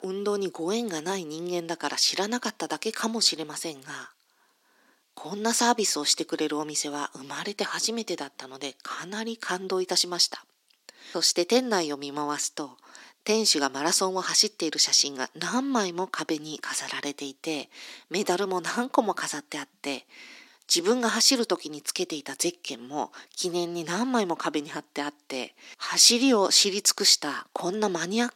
運動にご縁がない人間だから知らなかっただけかもしれませんがこんなサービスをしてくれるお店は生まれて初めてだったのでかなり感動いたしました。そして店内を見回すと、店主がマラソンを走っている写真が何枚も壁に飾られていて、メダルも何個も飾ってあって、自分が走る時につけていたゼッケンも記念に何枚も壁に貼ってあって、走りを知り尽くしたこんなマニア